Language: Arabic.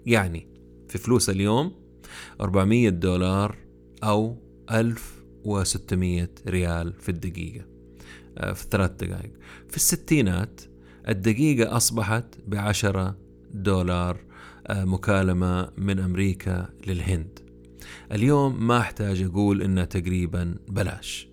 يعني في فلوس اليوم 400 دولار أو 1600 ريال في الدقيقة في ثلاث دقائق. في الستينات الدقيقة أصبحت بعشرة دولار مكالمة من أمريكا للهند اليوم ما أحتاج أقول إنه تقريبا بلاش